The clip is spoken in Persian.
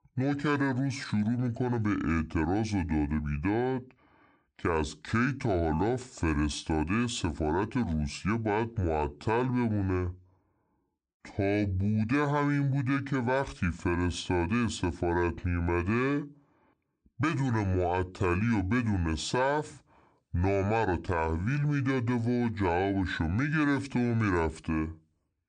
نوکر روس شروع میکنه به اعتراض و داد و بیداد که از کی تا حالا فرستاده سفارت روسیه باید معطل بمونه تا بوده همین بوده که وقتی فرستاده سفارت می بدون معطلی و بدون صف نامه رو تحویل میداده و جوابش رو میگرفته و میرفته